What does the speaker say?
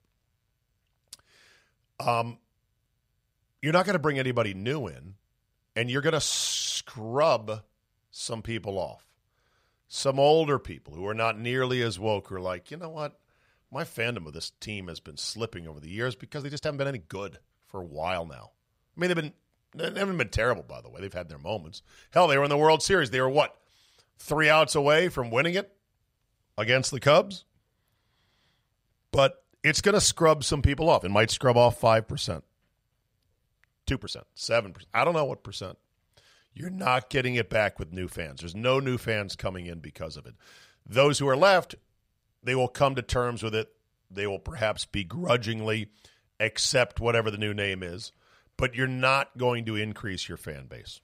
Um, you're not going to bring anybody new in, and you're going to scrub some people off. Some older people who are not nearly as woke are like, you know what? My fandom of this team has been slipping over the years because they just haven't been any good for a while now. I mean, they've been they haven't been terrible, by the way. They've had their moments. Hell, they were in the World Series. They were what three outs away from winning it against the Cubs, but. It's going to scrub some people off. It might scrub off 5%, 2%, 7%, I don't know what percent. You're not getting it back with new fans. There's no new fans coming in because of it. Those who are left, they will come to terms with it. They will perhaps begrudgingly accept whatever the new name is, but you're not going to increase your fan base.